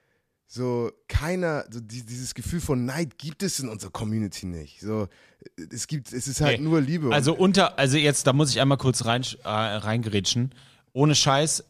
so keiner, so die, dieses Gefühl von neid gibt es in unserer Community nicht. So es gibt, es ist halt Ey, nur Liebe. Also unter, also jetzt da muss ich einmal kurz rein, äh, reingeritschen. Ohne Scheiß,